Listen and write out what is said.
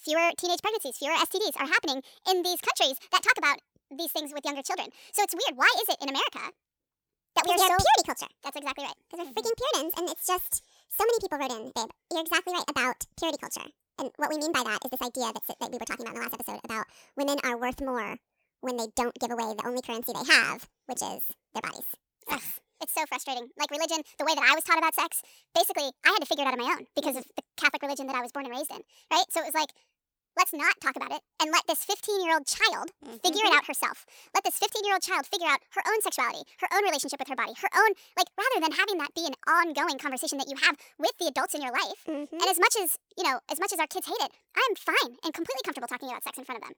Fewer teenage pregnancies, fewer STDs are happening in these countries that talk about these things with younger children. So it's weird, why is it in America that we are, we are so purity culture. That's exactly right. Because we're mm-hmm. freaking Puritans, and it's just so many people wrote in, babe. You're exactly right about purity culture, and what we mean by that is this idea that that we were talking about in the last episode about women are worth more when they don't give away the only currency they have, which is their bodies. Sex. Ugh, it's so frustrating. Like religion, the way that I was taught about sex. Basically, I had to figure it out on my own because mm-hmm. of the Catholic religion that I was born and raised in. Right. So it was like, let's not talk about it and let this 15 year old child mm-hmm. figure it out herself. Let this 15 year old child figure out her own sexuality, her own relationship with her body, her own, like rather than having that be an ongoing conversation that you have with the adults in your life. Mm-hmm. And as much as, you know, as much as our kids hate it, I am fine and completely comfortable talking about sex in front of them,